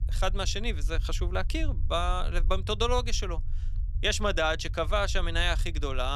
אחד מהשני, וזה חשוב להכיר במתודולוגיה שלו. יש מדד שקבע שהמניה הכי גדולה